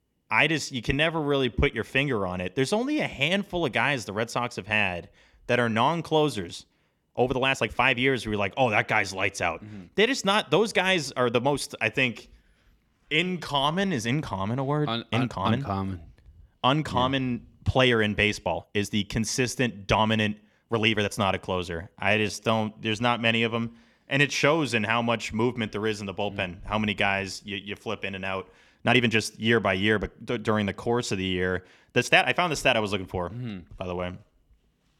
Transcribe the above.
I just you can never really put your finger on it. There's only a handful of guys the Red Sox have had that are non closers over the last like five years. We we're like, oh, that guy's lights out. Mm-hmm. They're just not. Those guys are the most. I think. In common is in common a word. In un- un- un- common, uncommon yeah. player in baseball is the consistent dominant reliever that's not a closer. I just don't, there's not many of them, and it shows in how much movement there is in the bullpen, mm-hmm. how many guys you, you flip in and out, not even just year by year, but d- during the course of the year. The stat I found the stat I was looking for, mm-hmm. by the